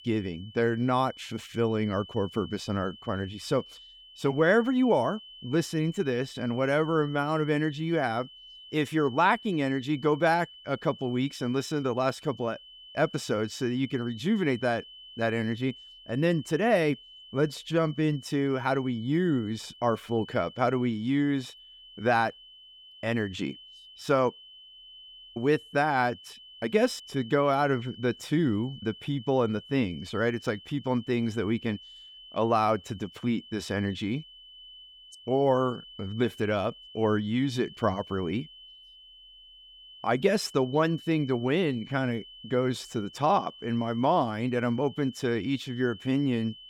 They're not fulfilling our core purpose and our core energy. So, so wherever you are listening to this and whatever amount of energy you have, if you're lacking energy, go back a couple of weeks and listen to the last couple of episodes so that you can rejuvenate that that energy. And then today, let's jump into how do we use our full cup? How do we use that energy? So with that. I guess to go out of the two, the people and the things, right? It's like people and things that we can allow to deplete this energy or lift it up or use it properly. I guess the one thing to win kind of goes to the top in my mind. And I'm open to each of your opinion,